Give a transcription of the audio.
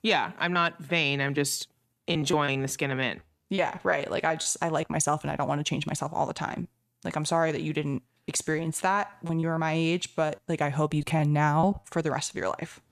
yeah i'm not vain i'm just enjoying the skin i'm in yeah right like i just i like myself and i don't want to change myself all the time like i'm sorry that you didn't experience that when you were my age but like I hope you can now for the rest of your life